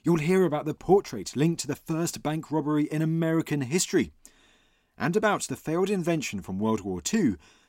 You'll hear about the portrait linked to the first bank robbery in American history. And about the failed invention from World War II